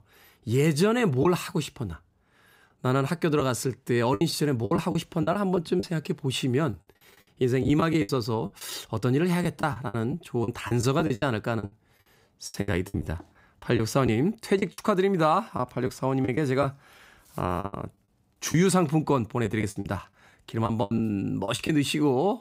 예전에 뭘 하고 싶었나. 나는 학교 들어갔을 때 어린 시절에 뭘 하고 싶었나를 한번쯤 생각해 보시면 인생 이막에 있어서 어떤 일을 해야겠다라는 좋은 단서가 되지 않을까 하는 생각이 듭니다. 8645님 퇴직 축하드립니다 아, 8645님에게 제가 아, 주유상품권 보내드리겠습니다 기름 한번 멋있게 넣으시고